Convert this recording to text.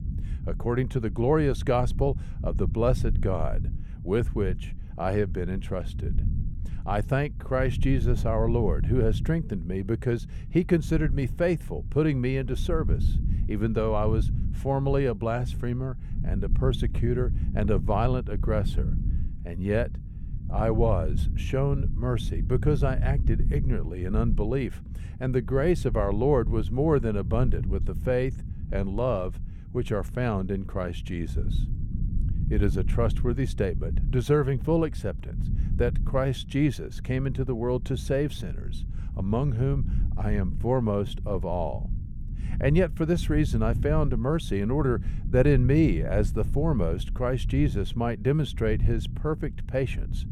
according to the glorious gospel of the blessed God, with which I have been entrusted. I thank Christ Jesus our Lord, who has strengthened me because he considered me faithful, putting me into service, even though I was formerly a blasphemer and a persecutor and a violent aggressor. And yet I was shown mercy because I acted ignorantly in unbelief, and the grace of our Lord was more than abundant with the faith and love which are found in Christ Jesus. It is a trustworthy statement, deserving full acceptance, that Christ Jesus came into the world to save sinners, among whom I am foremost of all. And yet, for this reason, I found mercy in order that in me, as the foremost, Christ Jesus might demonstrate his perfect patience